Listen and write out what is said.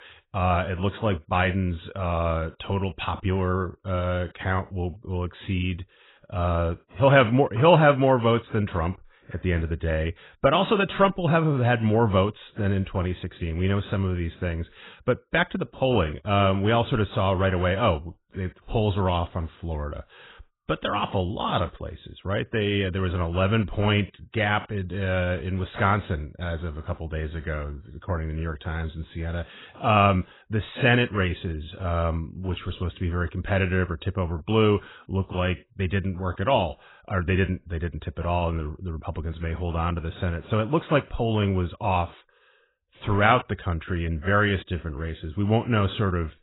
Uh, it looks like Biden's uh, total popular uh, count will will exceed. Uh, he'll have more. He'll have more votes than Trump at the end of the day, but also that Trump will have had more votes than in 2016. We know some of these things, but back to the polling. Um, we all sort of saw right away. Oh, the polls are off on Florida. But they're off a lot of places, right? They, there was an eleven point gap in, uh, in Wisconsin as of a couple of days ago, according to the New York Times and Siena. Um, The Senate races, um, which were supposed to be very competitive or tip over blue, look like they didn't work at all, or they didn't they didn't tip at all, and the, the Republicans may hold on to the Senate. So it looks like polling was off throughout the country in various different races. We won't know sort of